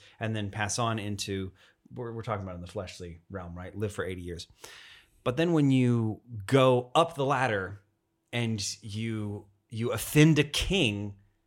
and then pass on into we're, we're talking about in the fleshly realm right, live for 80 years. But then when you go up the ladder, and you you offend a king,